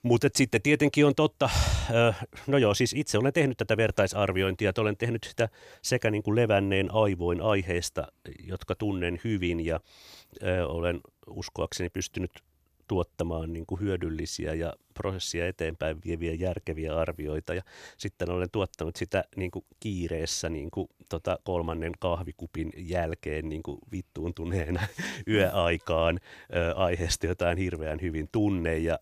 Mutta sitten tietenkin on totta, no joo, siis itse olen tehnyt tätä vertaisarviointia, että olen tehnyt sitä sekä niin kuin levänneen aivoin aiheesta, jotka tunnen hyvin ja olen uskoakseni pystynyt tuottamaan niin kuin hyödyllisiä ja prosessia eteenpäin vieviä järkeviä arvioita ja sitten olen tuottanut sitä niin kuin kiireessä niin kuin tota kolmannen kahvikupin jälkeen niin kuin vittuuntuneena yöaikaan äh, aiheesta jotain hirveän hyvin tunne ja